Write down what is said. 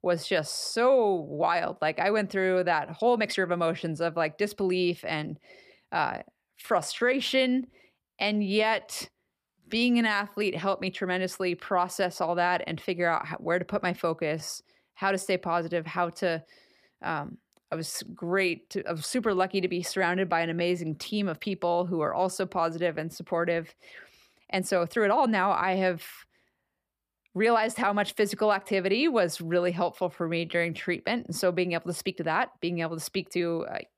was just so wild. Like I went through that whole mixture of emotions of like disbelief and. Uh, frustration and yet being an athlete helped me tremendously process all that and figure out how, where to put my focus how to stay positive how to um, I was great to, I was super lucky to be surrounded by an amazing team of people who are also positive and supportive and so through it all now I have, Realized how much physical activity was really helpful for me during treatment, and so being able to speak to that, being able to speak to